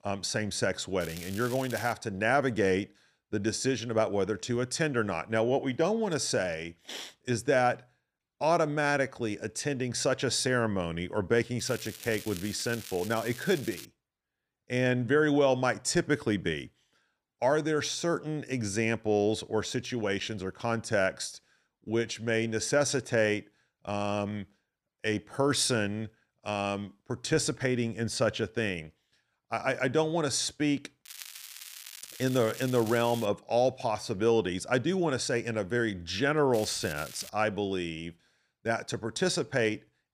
um, same sex wedding and you're going to have to navigate the decision about whether to attend or not. Now, what we don't want to say is that automatically attending such a ceremony or baking such a cake would be sinful. Now, it could be and very well might typically be. Are there certain examples or situations or contexts? Which may necessitate um, a person um, participating in such a thing. I, I don't wanna speak in the, in the realm of all possibilities. I do wanna say, in a very general sense, I believe that to participate